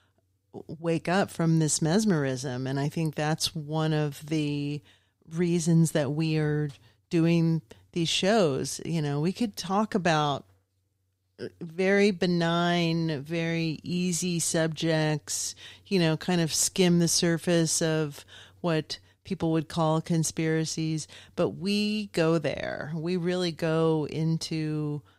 wake up from this mesmerism and i think that's one of the reasons that we are doing these shows you know we could talk about very benign very easy subjects you know kind of skim the surface of what people would call conspiracies but we go there we really go into